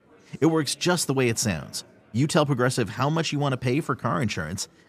It works just the way it sounds. You tell Progressive how much you want to pay for car insurance,